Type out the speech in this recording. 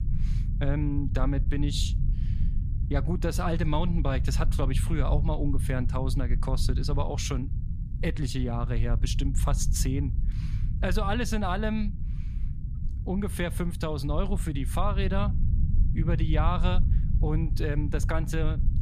damit bin ich ja gut das alte Mountainbike das hat glaube ich früher auch mal ungefähr ein Tausender gekostet ist aber auch schon etliche Jahre her bestimmt fast zehn also alles in allem ungefähr 5000 Euro für die Fahrräder über die Jahre und ähm, das ganze